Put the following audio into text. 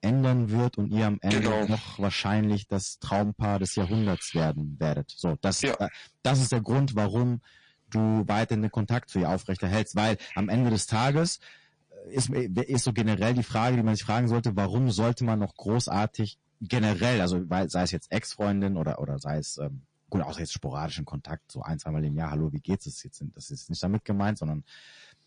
wird und ihr am Ende genau. noch wahrscheinlich das Traumpaar des Jahrhunderts werden werdet. so das, ja. ist, äh, das ist der Grund, warum du weiterhin den Kontakt zu ihr aufrechterhältst. Weil am Ende des Tages ist, ist so generell die Frage, die man sich fragen sollte, warum sollte man noch großartig generell, also weil, sei es jetzt Ex-Freundin oder, oder sei es... Ähm, Gut, außer jetzt sporadischen Kontakt, so ein, zweimal im Jahr, hallo, wie geht es jetzt? Das ist jetzt nicht damit gemeint, sondern